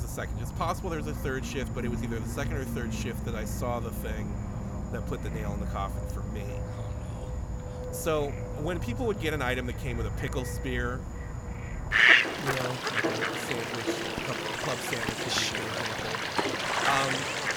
the second. It's possible there's a third shift, but it was either the second or third shift that I saw the thing that put the nail in the coffin for me. Oh no. so, when people would get an item that came with a pickle spear. You know, like a a sandwich, a club, a club sandwich would be sure. a good example. Um,